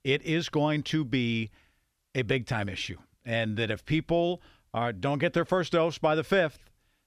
it is going to be a big time issue. And that if people are, don't get their first dose by the fifth,